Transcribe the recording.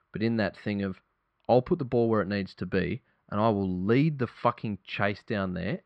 but in that thing of, I'll put the ball where it needs to be and I will lead the fucking chase down there